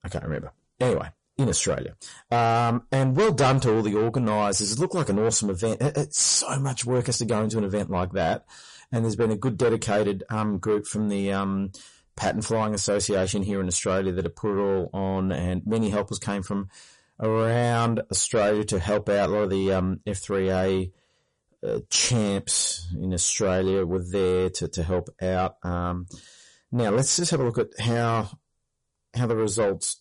I can't remember. Anyway, in Australia. Um, and well done to all the organisers. It looked like an awesome event. It's So much work has to go into an event like that. And there's been a good dedicated um, group from the. Um, Pattern Flying Association here in Australia that had put it all on, and many helpers came from around Australia to help out. A lot of the um, F3A uh, champs in Australia were there to to help out. Um, now let's just have a look at how how the results